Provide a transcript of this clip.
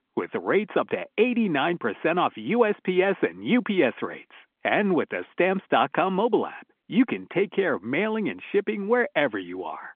with rates up to 89% off USPS and UPS rates. And with the Stamps.com mobile app, you can take care of mailing and shipping wherever you are.